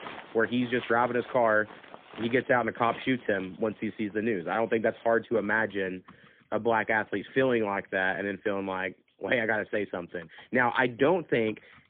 where he's just driving his car, he gets out and a cop shoots him once he sees the news. I don't think that's hard to imagine a black athlete feeling like that and then feeling like, well, hey, I got to say something. Now, I don't think